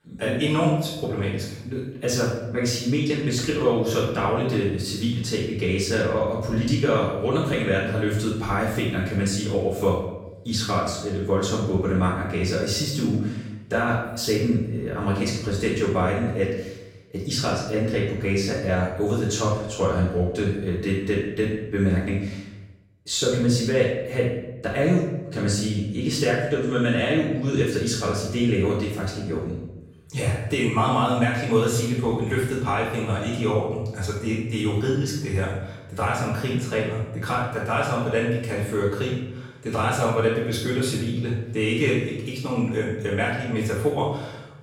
er enormt problematisk. Altså, man kan sige, at medierne beskriver jo så dagligt eh, civile tab i Gaza, og, og politikere rundt omkring i verden har løftet pegefingeren, kan man sige, over for Israels øh, voldsomme bombardement af Gaza. Og i sidste uge, der sagde den øh, amerikanske præsident Joe Biden, at, at Israels angreb på Gaza er over the top, tror jeg, han brugte øh, det, den, den bemærkning. Så kan man sige, hvad han... Der er jo, kan man sige, ikke stærke fordømmelser, men man er jo ude efter Israel og sige, det er laver, det er faktisk ikke i orden. Ja, det er en meget, meget mærkelig måde at sige det på. En løftet pegefinger ikke i orden. Altså, det, det er juridisk, det her. Det drejer sig om krigens regler. Det der drejer sig om, hvordan vi kan føre krig. Det drejer sig om, hvordan vi beskytter civile. Det er ikke, ikke, ikke nogen øh, mærkelige metaforer.